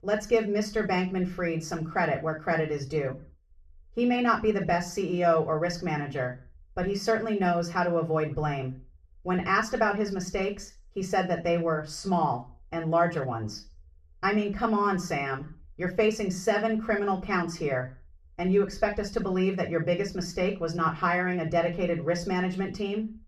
let's give Mr. Bankman Fried some credit where credit is due. He may not be the best CEO or risk manager, but he certainly knows how to avoid blame. When asked about his mistakes, he said that they were small and larger ones. I mean, come on, Sam. You're facing seven criminal counts here. And you expect us to believe that your biggest mistake was not hiring a dedicated risk management team?